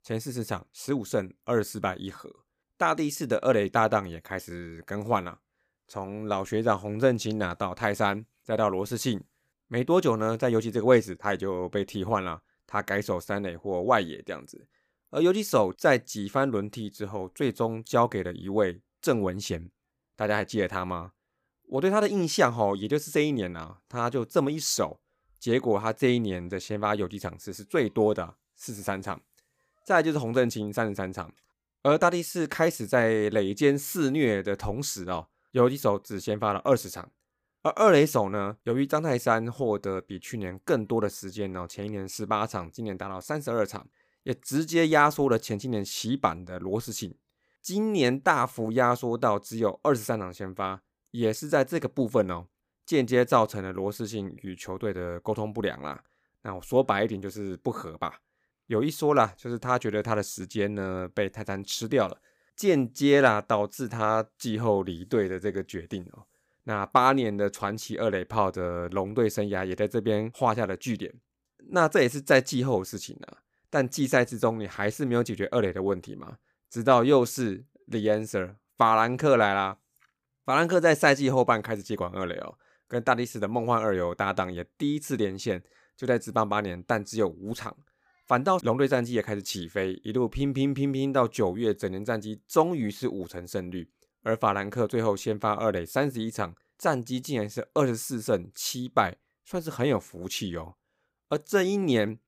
前四十场十五胜二失败一和。大地势的二垒搭档也开始更换了，从老学长洪振清拿、啊、到泰山，再到罗士信，没多久呢，在游击这个位置他也就被替换了，他改手三垒或外野这样子。而游击手在几番轮替之后，最终交给了一位。郑文贤，大家还记得他吗？我对他的印象，哈，也就是这一年呢、啊，他就这么一手，结果他这一年的先发游击场次是最多的，四十三场。再來就是洪振清三十三场，而大地是开始在垒间肆虐的同时哦，游击手只先发了二十场，而二垒手呢，由于张泰山获得比去年更多的时间哦，前一年十八场，今年达到三十二场，也直接压缩了前七年洗板的罗丝性。今年大幅压缩到只有二十三场先发，也是在这个部分哦、喔，间接造成了罗斯性与球队的沟通不良啦。那我说白一点就是不和吧。有一说啦，就是他觉得他的时间呢被泰坦吃掉了，间接啦导致他季后离队的这个决定哦、喔。那八年的传奇二垒炮的龙队生涯也在这边画下了句点。那这也是在季后的事情啦，但季赛之中，你还是没有解决二垒的问题吗？直到又是 The Answer 法兰克来啦，法兰克在赛季后半开始接管二垒哦，跟大力士的梦幻二游搭档也第一次连线，就在职棒八年，但只有五场，反倒龙队战绩也开始起飞，一路拼拼拼拼,拼到九月，整年战绩终于是五成胜率，而法兰克最后先发二垒三十一场，战绩竟然是二十四胜七败，算是很有福气哦。而这一年